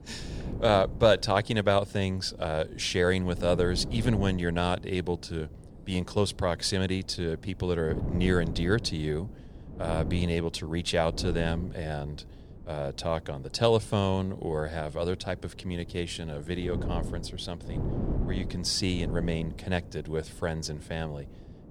Uh, but talking about things, uh, sharing with others, even when you're not able to be in close proximity to people that are near and dear to you, uh, being able to reach out to them and uh, talk on the telephone or have other type of communication, a video conference or something where you can see and remain connected with friends and family,